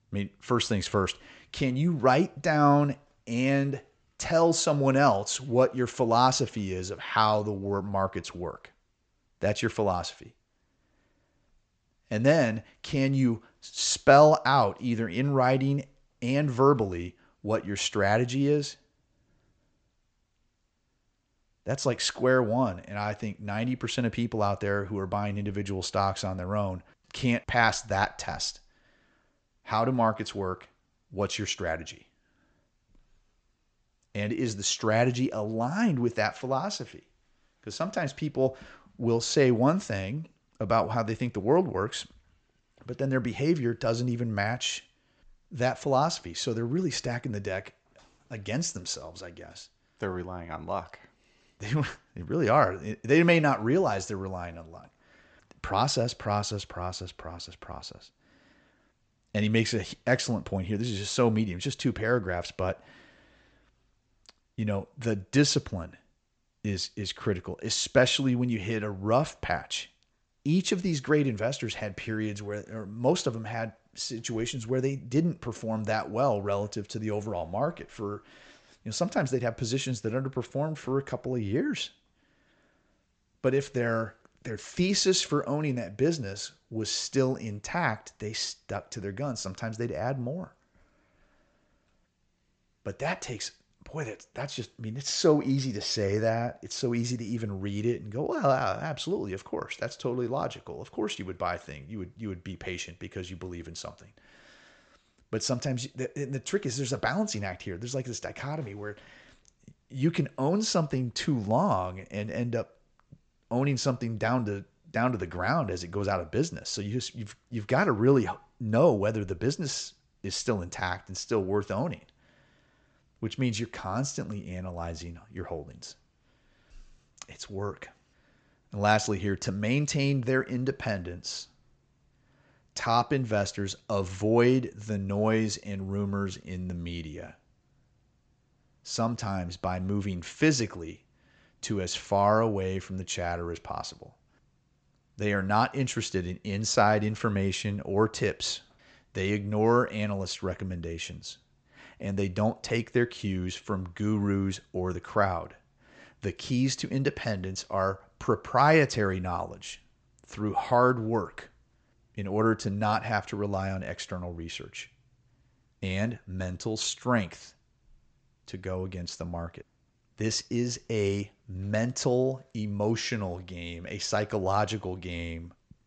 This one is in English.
I mean, first things first. Can you write down and tell someone else what your philosophy is of how the war markets work? That's your philosophy. And then, can you spell out either in writing and verbally what your strategy is? That's like square one, and I think ninety percent of people out there who are buying individual stocks on their own can't pass that test how do markets work what's your strategy and is the strategy aligned with that philosophy because sometimes people will say one thing about how they think the world works but then their behavior doesn't even match that philosophy so they're really stacking the deck against themselves i guess they're relying on luck they, they really are they may not realize they're relying on luck process process process process process and he makes an excellent point here this is just so medium it's just two paragraphs but you know the discipline is is critical especially when you hit a rough patch each of these great investors had periods where or most of them had situations where they didn't perform that well relative to the overall market for you know sometimes they'd have positions that underperformed for a couple of years but if they're their thesis for owning that business was still intact they stuck to their guns sometimes they'd add more but that takes boy that's, that's just i mean it's so easy to say that it's so easy to even read it and go well absolutely of course that's totally logical of course you would buy a thing you would you would be patient because you believe in something but sometimes and the trick is there's a balancing act here there's like this dichotomy where you can own something too long and end up owning something down to down to the ground as it goes out of business so you you you've got to really know whether the business is still intact and still worth owning which means you're constantly analyzing your holdings it's work and lastly here to maintain their independence top investors avoid the noise and rumors in the media sometimes by moving physically to as far away from the chatter as possible. They are not interested in inside information or tips. They ignore analyst recommendations. And they don't take their cues from gurus or the crowd. The keys to independence are proprietary knowledge through hard work in order to not have to rely on external research and mental strength to go against the market this is a mental emotional game a psychological game